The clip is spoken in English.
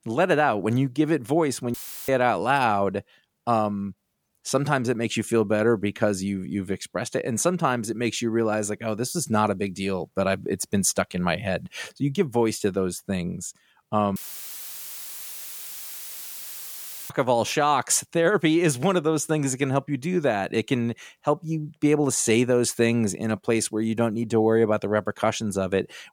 let it out, when you give it voice, when say it out loud. Um, Sometimes it makes you feel better because you've you've expressed it, and sometimes it makes you realize like, oh, this is not a big deal, but I've, it's been stuck in my head. So you give voice to those things, um, shock of all shocks, therapy is one of those things that can help you do that. It can help you be able to say those things in a place where you don't need to worry about the repercussions of it.